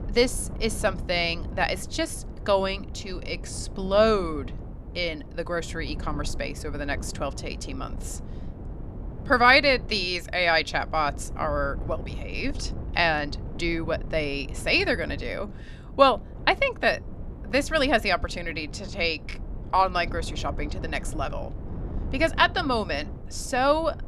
this is something that is just going to explode in the grocery e commerce space over the next 12 to 18 months. Provided these AI chatbots are well behaved and do what they say they're gonna do, well, I think that this really has the opportunity to take online grocery shopping to the next level. Because at the moment, so